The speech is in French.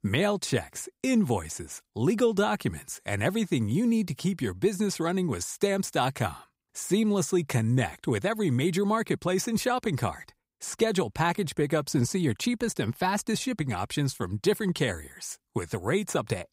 Mail checks, invoices, legal documents, and everything you need to keep your business running with Stamps.com seamlessly connect with every major marketplace and shopping cart. Schedule package pickups and see your cheapest and fastest shipping options from different carriers. With rates up to